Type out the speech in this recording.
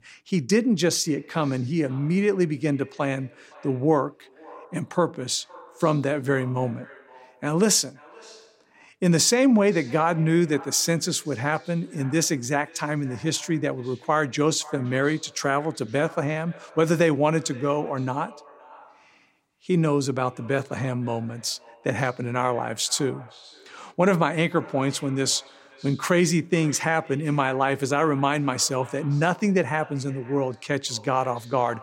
He didn't just see it coming. He immediately began to plan the work and purpose from that very moment. And listen. In the same way that God knew that the census would happen in this exact time in the history that would require Joseph and Mary to travel to Bethlehem, whether they wanted to go or not, He knows about the Bethlehem moments that happen in our lives too. One of my anchor points when, this, when crazy things happen in my life is I remind myself that nothing that happens in the world catches God off guard.